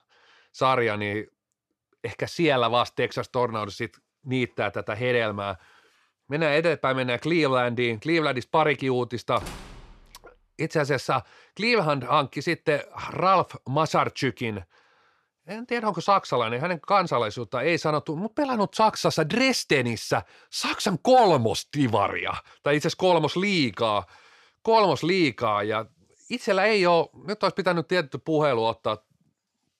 sarja, niin ehkä siellä vasta Texas Tornado niittää tätä hedelmää. Mennään eteenpäin, mennään Clevelandiin. Clevelandista parikin uutista – itse asiassa Klivhand hankki sitten Ralf Masarczykin, en tiedä onko saksalainen, hänen kansalaisuutta ei sanottu, mutta pelannut Saksassa Dresdenissä Saksan kolmostivaria, tai itse asiassa kolmosliikaa, kolmosliikaa ja itsellä ei ole, nyt olisi pitänyt tietty puhelu